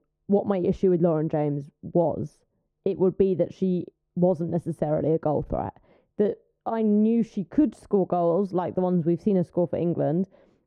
what my issue with lauren james was, it would be that she wasn't necessarily a goal threat. that i knew she could score goals like the ones we've seen her score for england,